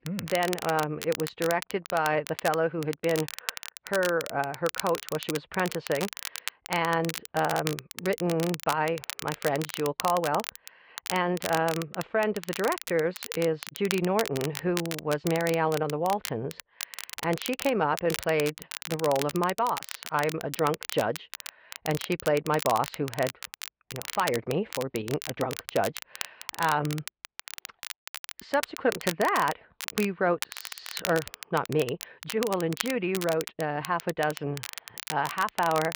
then um, it was directed by the fellow who had been her, uh, her coach while she was apprenticing, and um, written by my friend Jewel Calwell. and um, a friend of the directors is Judy Norton, who was Mary Allen on the Waltons, and she came up and played the role of my boss. I'm a drunk judge, and she played my boss, who had, you know, fired me for being a drunk judge. Um, subsequent to that we wrote or not me Jewel and Judy wrote uh, half a dozen uh, half hour